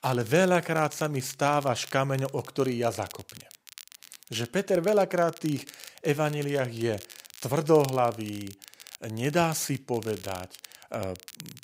ale veľakrát sa mi stávaš kameňom, o ktorý ja zakopne. Že Peter veľakrát v tých evaniliách je tvrdohlavý, nedá si povedať,